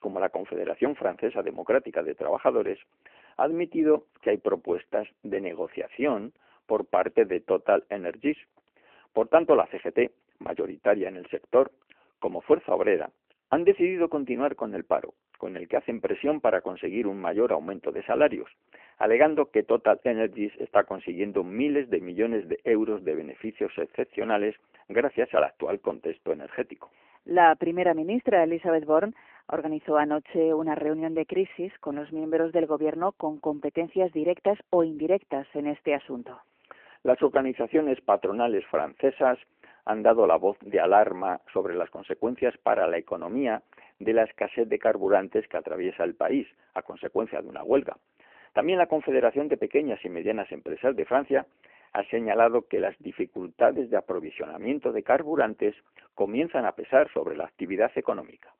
como la Confederación Francesa Democrática de Trabajadores, ha admitido que hay propuestas de negociación. Por parte de Total Energies. Por tanto, la CGT, mayoritaria en el sector, como fuerza obrera, han decidido continuar con el paro, con el que hacen presión para conseguir un mayor aumento de salarios, alegando que Total Energies está consiguiendo miles de millones de euros de beneficios excepcionales gracias al actual contexto energético. La primera ministra, Elizabeth Born, organizó anoche una reunión de crisis con los miembros del Gobierno con competencias directas o indirectas en este asunto. Las organizaciones patronales francesas han dado la voz de alarma sobre las consecuencias para la economía de la escasez de carburantes que atraviesa el país a consecuencia de una huelga. También la Confederación de Pequeñas y Medianas Empresas de Francia ha señalado que las dificultades de aprovisionamiento de carburantes comienzan a pesar sobre la actividad económica.